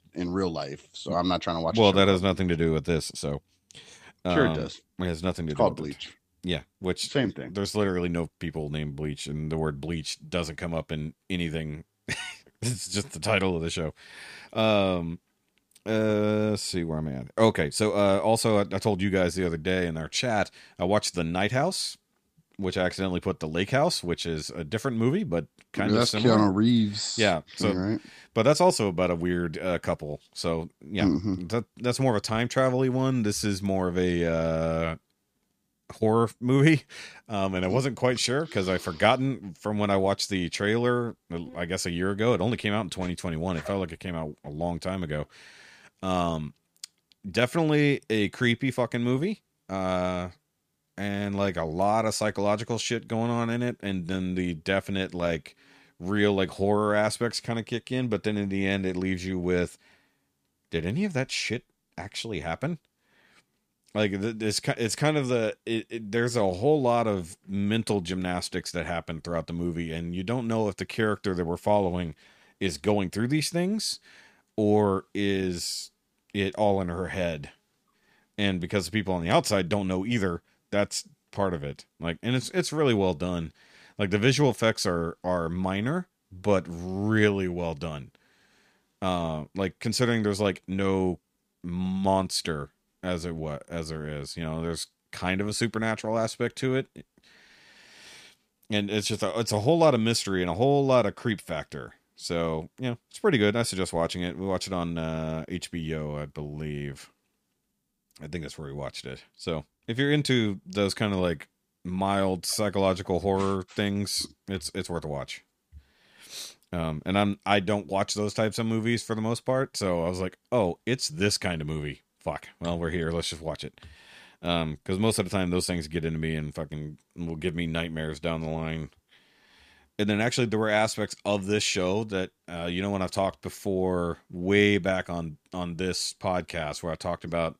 in real life. So, I'm not trying to watch Well, it that has nothing to do with this, so... Um, sure it does. It has nothing to it's do called with called Bleach. It. Yeah, which... Same thing. There's literally no people named Bleach and the word bleach doesn't come up in anything... it's just the title of the show um uh let's see where i'm at okay so uh also I, I told you guys the other day in our chat i watched the night house which i accidentally put the lake house which is a different movie but kind Maybe of that's similar on reeves yeah so, thing, right? but that's also about a weird uh couple so yeah mm-hmm. that that's more of a time travel one this is more of a uh horror movie um and i wasn't quite sure cuz i forgotten from when i watched the trailer i guess a year ago it only came out in 2021 it felt like it came out a long time ago um definitely a creepy fucking movie uh and like a lot of psychological shit going on in it and then the definite like real like horror aspects kind of kick in but then in the end it leaves you with did any of that shit actually happen like this, it's kind of the it, it, there's a whole lot of mental gymnastics that happen throughout the movie and you don't know if the character that we're following is going through these things or is it all in her head and because the people on the outside don't know either that's part of it like and it's it's really well done like the visual effects are are minor but really well done uh like considering there's like no monster as it was as there is you know there's kind of a supernatural aspect to it and it's just a, it's a whole lot of mystery and a whole lot of creep factor so you know it's pretty good i suggest watching it we watch it on uh, hbo i believe i think that's where we watched it so if you're into those kind of like mild psychological horror things it's it's worth a watch um and i'm i don't watch those types of movies for the most part so i was like oh it's this kind of movie Fuck. Well, we're here. Let's just watch it, because um, most of the time those things get into me and fucking will give me nightmares down the line. And then actually, there were aspects of this show that uh, you know when I've talked before way back on on this podcast where I talked about